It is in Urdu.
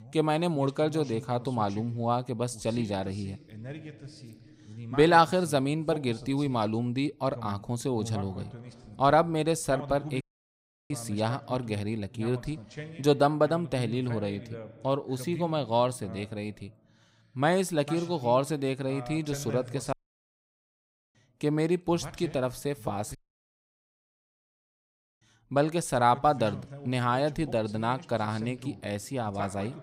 کہ میں نے مڑ کر جو دیکھا تو معلوم ہوا کہ بس چلی جا رہی ہے بالآخر زمین پر گرتی ہوئی معلوم دی اور آنکھوں سے اوجھل ہو گئی اور اب میرے سر پر ایک ہی سیاہ اور گہری لکیر تھی جو دم بدم تحلیل ہو رہی تھی اور اسی کو میں غور سے دیکھ رہی تھی میں اس لکیر کو غور سے دیکھ رہی تھی جو صورت کے ساتھ کہ میری پشت کی طرف سے فاصلے بلکہ سراپا درد نہایت ہی دردناک کراہنے کی ایسی آواز آئی